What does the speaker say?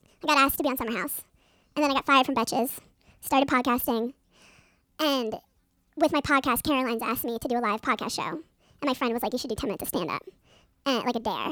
I got asked to be on Summer House. And then I got fired from Betches, started podcasting. And with my podcast, Caroline's asked me to do a live podcast show. And my friend was like, "You should do ten minutes of stand up, and like a dare."